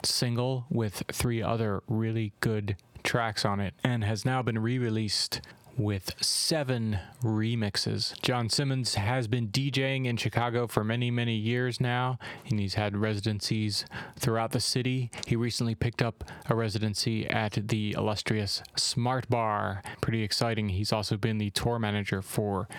single with three other really good tracks on it and has now been re-released with seven remixes. John Simmons has been DJing in Chicago for many many years now he's had residencies throughout the city he recently picked up a residency at the illustrious smart bar pretty exciting he's also been the tour manager for